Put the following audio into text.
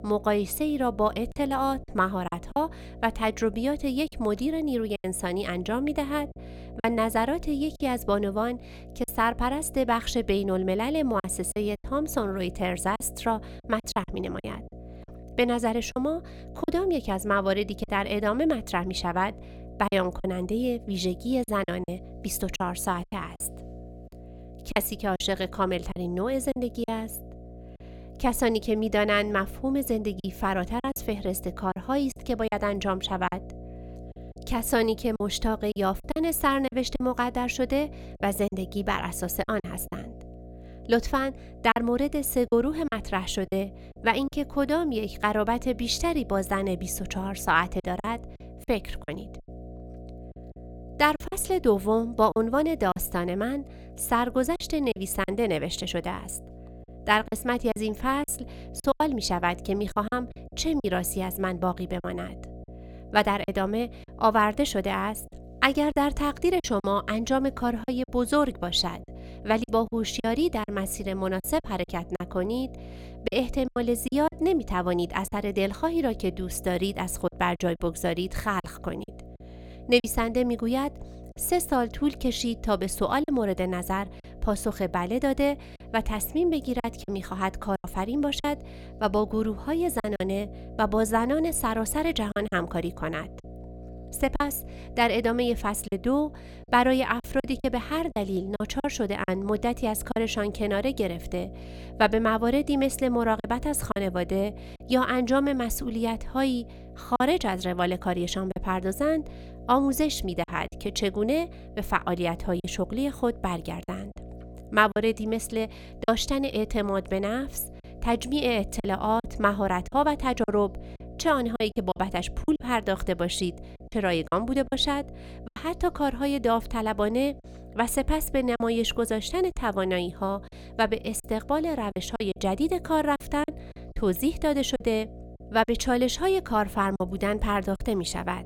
مقایسه ای را با اطلاعات، مهارتها و تجربیات یک مدیر نیروی انسانی انجام می دهد و نظرات یکی از بانوان که سرپرست بخش بین الملل مؤسسه تامسون رویترز است را مطرح می نماید. به نظر شما کدام یک از مواردی که در ادامه مطرح می شود بیان کننده ویژگی زنانه 24 ساعته است؟ کسی که عاشق کاملترین نوع زندگی است کسانی که میدانند مفهوم زندگی فراتر از فهرست کارهایی است که باید انجام شود کسانی که مشتاق یافتن سرنوشت مقدر شده و زندگی بر اساس آن هستند لطفا در مورد سه گروه مطرح شده و اینکه کدام یک قرابت بیشتری با زن 24 ساعته دارد فکر کنید در فصل دوم با عنوان داستان من سرگذشت نویسنده نوشته شده است. در قسمتی از این فصل سوال می شود که می خواهم چه میراسی از من باقی بماند. و در ادامه آورده شده است اگر در تقدیر شما انجام کارهای بزرگ باشد ولی با هوشیاری در مسیر مناسب حرکت نکنید به احتمال زیاد نمی توانید اثر دلخواهی را که دوست دارید از خود بر جای بگذارید خلق کنید. نویسنده میگوید سه سال طول کشید تا به سوال مورد نظر پاسخ بله داده و تصمیم بگیرد که میخواهد کارآفرین باشد و با گروه های زنانه و با زنان سراسر جهان همکاری کند. سپس در ادامه فصل دو برای افرادی که به هر دلیل ناچار شده اند مدتی از کارشان کناره گرفته و به مواردی مثل مراقبت از خانواده یا انجام مسئولیت هایی خارج از روال کاریشان بپردازند آموزش می دهد که چگونه به فعالیتهای شغلی خود برگردند. مواردی مثل داشتن اعتماد به نفس، تجمیع اطلاعات، مهارتها و تجارب، چه آنهایی که بابتش پول پرداخته باشید، چرایگان بوده باشد و حتی کارهای داوطلبانه و سپس به نمایش گذاشتن توانایی ها و به استقبال روشهای جدید کار رفتن توضیح داده شده و به چالشهای کارفرما بودن پرداخته می